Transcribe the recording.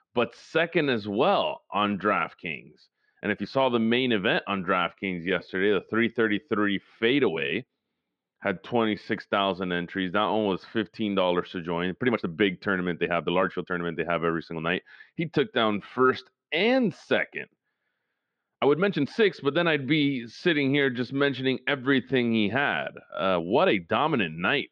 but second as well on DraftKings. And if you saw the main event on DraftKings yesterday, the 333 fadeaway had 26,000 entries. That one was $15 to join. Pretty much the big tournament they have, the large field tournament they have every single night. He took down first and second. I would mention six, but then I'd be sitting here just mentioning everything he had. Uh, what a dominant night